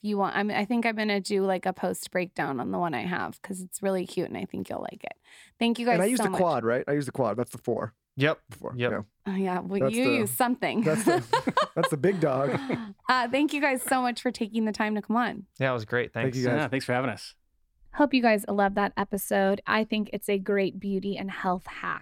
you want, i I think I'm gonna do like a post breakdown on the one I have because it's really cute and I think you'll like it. Thank you guys. And I so use the much. quad, right? I use the quad. That's the four. Yep. yep. Yeah. Oh, yeah. Well, that's you the, use something. That's the, that's the big dog. uh, thank you guys so much for taking the time to come on. Yeah, it was great. Thanks. Thank you guys. Yeah, thanks for having us. Hope you guys love that episode. I think it's a great beauty and health